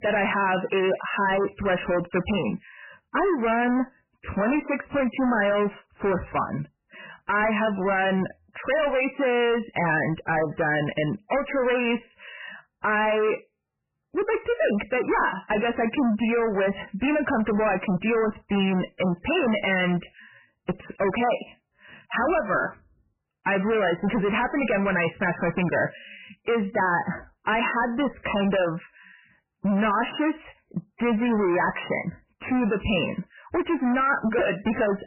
that I have a high threshold for pain. I run 26.2 miles for fun. I have run trail races and I've done an ultra race. I would like to think that, yeah, I guess I can deal with being uncomfortable. I can deal with being in pain and it's okay. However, I've realized because it happened again when I smashed my finger, is that. I had this kind of nauseous, dizzy reaction to the pain, which is not good because